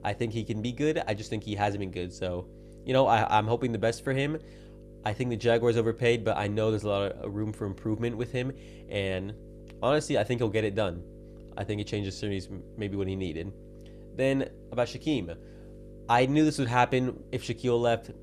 I think he can be good. I just think he hasn't been good. So, you know, I, I'm hoping the best for him. I think the Jaguar's overpaid, but I know there's a lot of room for improvement with him. And honestly, I think he'll get it done. I think it changes the Series maybe what he needed. Then about Shaquille, I knew this would happen if Shaquille left.